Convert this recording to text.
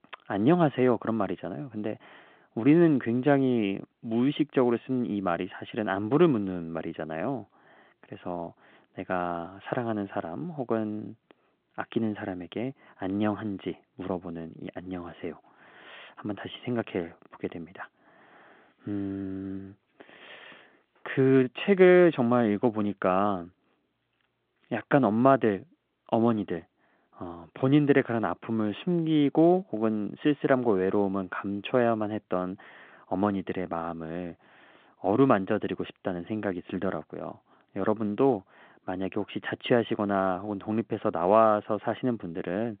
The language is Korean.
안녕하세요 그런 말이잖아요. 근데 우리는 굉장히 무의식적으로 쓰는 이 말이 사실은 안부를 묻는 말이잖아요. 그래서 내가 사랑하는 사람 혹은 아끼는 사람에게 안녕한지 물어보는 이 안녕하세요. 한번 다시 생각해 보게 됩니다. 음. 그 책을 정말 읽어 보니까 약간 엄마들, 어머니들 어, 본인들의 그런 아픔을 숨기고 혹은 쓸쓸함과 외로움은 감춰야만 했던 어머니들의 마음을 어루만져 드리고 싶다는 생각이 들더라고요. 여러분도 만약에 혹시 자취하시거나 혹은 독립해서 나와서 사시는 분들은